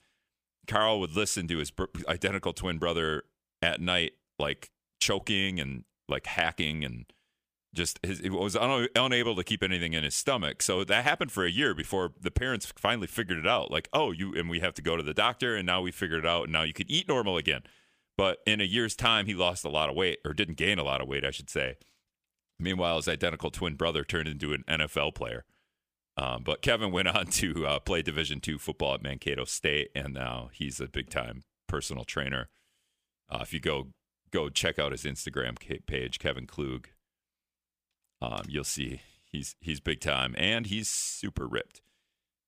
Carl would listen to his br- identical twin brother at night, like choking and like hacking and. Just he was unable to keep anything in his stomach, so that happened for a year before the parents finally figured it out. Like, oh, you and we have to go to the doctor, and now we figured it out, and now you can eat normal again. But in a year's time, he lost a lot of weight, or didn't gain a lot of weight, I should say. Meanwhile, his identical twin brother turned into an NFL player, um, but Kevin went on to uh, play Division two football at Mankato State, and now he's a big time personal trainer. Uh, if you go go check out his Instagram page, Kevin Klug. Um, you'll see, he's he's big time, and he's super ripped.